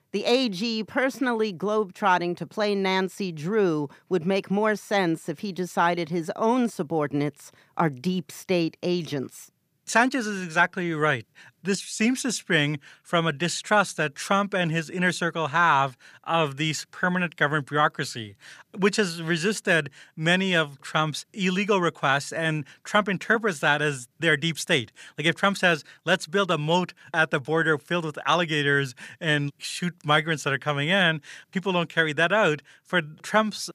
the AG personally globetrotting to play Nancy Drew would make more sense if he decided his own subordinates are deep state agents. Sanchez is exactly right. This seems to spring from a distrust that Trump and his inner circle have of these permanent government bureaucracy, which has resisted many of Trump's illegal requests. And Trump interprets that as their deep state. Like if Trump says, let's build a moat at the border filled with alligators and shoot migrants that are coming in, people don't carry that out. For Trump's